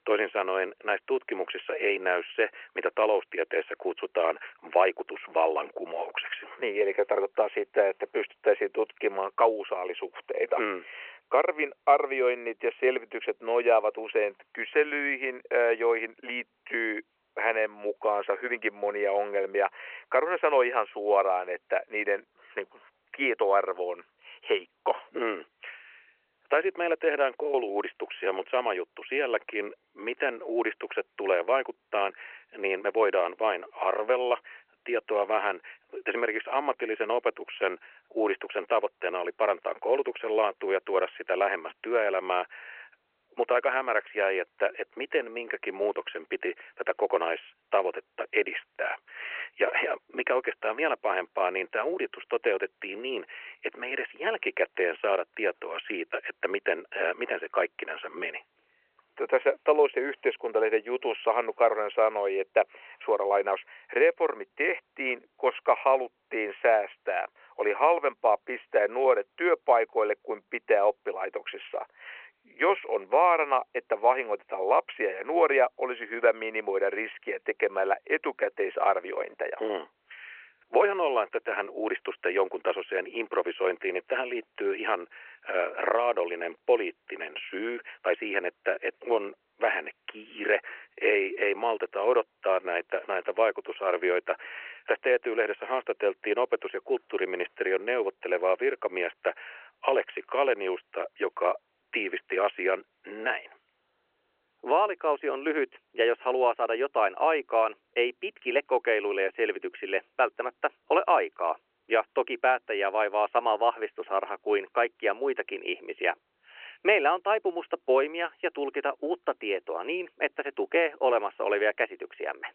Toisin sanoen näissä tutkimuksissa ei näy se, mitä taloustieteessä kutsutaan vaikutusvallankumoukseksi. Niin, eli tarkoittaa sitä, että pystyttäisiin tutkimaan kausaalisuhteita. Mm. Karvin arvioinnit ja selvitykset nojaavat usein kyselyihin, joihin liittyy hänen mukaansa hyvinkin monia ongelmia. Karvina sanoi ihan suoraan, että niiden niin kuin, tietoarvo on heikko. Mm. Tai sitten meillä tehdään kouluuudistuksia, mutta sama juttu sielläkin, miten uudistukset tulee vaikuttaa, niin me voidaan vain arvella tietoa vähän. Esimerkiksi ammatillisen opetuksen uudistuksen tavoitteena oli parantaa koulutuksen laatua ja tuoda sitä lähemmäs työelämää. Mutta aika hämäräksi jäi, että, että miten minkäkin muutoksen piti tätä kokonaistavoitetta edistää. Ja, ja mikä oikeastaan vielä pahempaa, niin tämä uudistus toteutettiin niin, että me ei edes jälkikäteen saada tietoa siitä, että miten, äh, miten se kaikkinensa meni. Tässä talous- ja yhteiskuntalehden jutussa Hannu Karhonen sanoi, että suora lainaus, reformi tehtiin, koska haluttiin säästää. Oli halvempaa pistää nuoret työpaikoille kuin pitää oppilaitoksissa. Jos on vaarana, että vahingoitetaan lapsia ja nuoria, olisi hyvä minimoida riskiä tekemällä etukäteisarviointeja. Hmm. Voihan olla, että tähän uudistusten jonkun tasoiseen improvisointiin, niin tähän liittyy ihan raadollinen poliittinen syy – tai siihen, että, että on vähän kiire, ei, ei malteta odottaa näitä, näitä vaikutusarvioita. Tästä etuylehdessä haastateltiin opetus- ja kulttuuriministeriön neuvottelevaa virkamiestä Aleksi Kaleniusta, joka – Tiivisti asian näin. Vaalikausi on lyhyt, ja jos haluaa saada jotain aikaan, ei pitkille kokeiluille ja selvityksille välttämättä ole aikaa. Ja toki päättäjiä vaivaa sama vahvistusharha kuin kaikkia muitakin ihmisiä. Meillä on taipumusta poimia ja tulkita uutta tietoa niin, että se tukee olemassa olevia käsityksiämme.